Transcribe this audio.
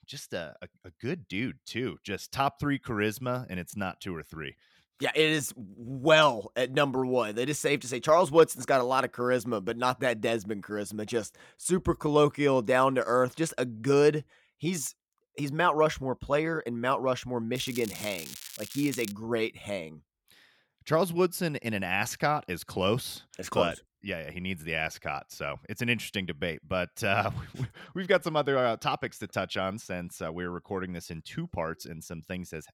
just a, a a good dude too just top three charisma and it's not two or three yeah, it is well at number one. It is safe to say Charles Woodson's got a lot of charisma, but not that Desmond charisma. Just super colloquial, down to earth, just a good he's he's Mount Rushmore player and Mount Rushmore Michigan hang. Like he is a great hang. Charles Woodson in an ascot is close. It's but- close. Yeah, yeah, he needs the ascot. So it's an interesting debate. But uh, we've got some other uh, topics to touch on since uh, we're recording this in two parts and some things has,